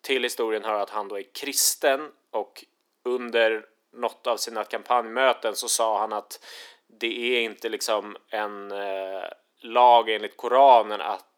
Till historien hör att han då är kristen Och under Något av sina kampanjmöten så sa han att Det är inte liksom en Lag enligt koranen att